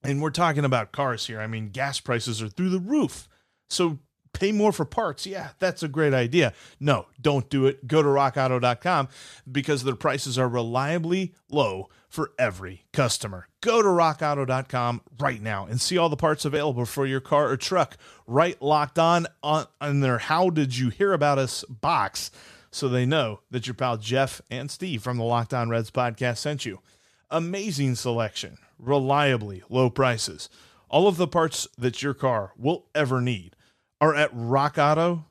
and we're talking about cars here, I mean, gas prices are through the roof. So, Pay more for parts. Yeah, that's a great idea. No, don't do it. Go to rockauto.com because their prices are reliably low for every customer. Go to rockauto.com right now and see all the parts available for your car or truck right locked on on, on their how did you hear about us box so they know that your pal Jeff and Steve from the Lockdown Reds podcast sent you. Amazing selection, reliably low prices, all of the parts that your car will ever need. Are at